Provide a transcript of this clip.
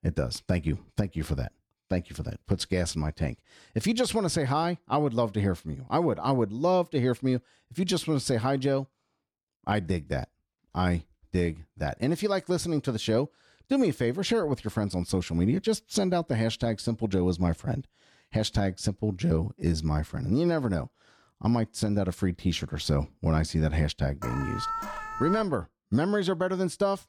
It does. Thank you. Thank you for that thank you for that puts gas in my tank if you just want to say hi i would love to hear from you i would i would love to hear from you if you just want to say hi joe i dig that i dig that and if you like listening to the show do me a favor share it with your friends on social media just send out the hashtag simple joe is simplejoeismyfriend hashtag simplejoeismyfriend and you never know i might send out a free t-shirt or so when i see that hashtag being used remember memories are better than stuff